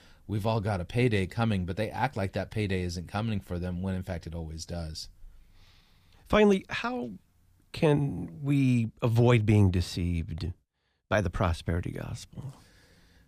we've all got a payday coming, but they act like that payday isn't coming for them when in fact it always does. Finally, how. Can we avoid being deceived by the prosperity gospel?